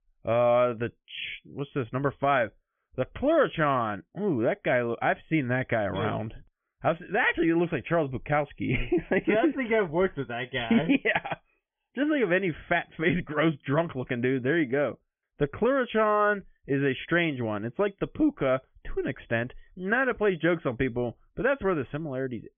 Uh, the What's this? Number five. The Chlorochon. Ooh, that guy. I've seen that guy around. Oh. Seen, that actually, it looks like Charles Bukowski. I think I've worked with that guy. yeah. Just think like of any fat faced, gross, drunk looking dude. There you go. The Chlorochon is a strange one. It's like the Puka to an extent. Not to plays jokes on people, but that's where the similarities